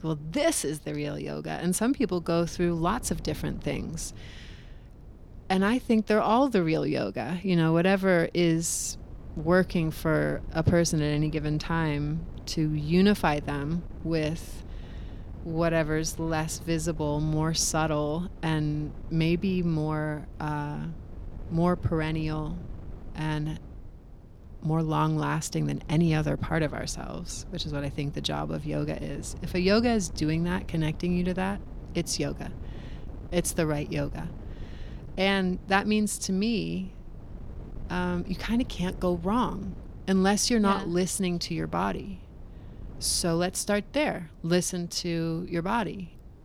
well, this is the real yoga. And some people go through lots of different things. And I think they're all the real yoga, you know, whatever is working for a person at any given time to unify them with whatever's less visible, more subtle and maybe more uh, more perennial and more long-lasting than any other part of ourselves, which is what I think the job of yoga is. If a yoga is doing that connecting you to that, it's yoga. It's the right yoga and that means to me um, you kind of can't go wrong unless you're not yeah. listening to your body so let's start there listen to your body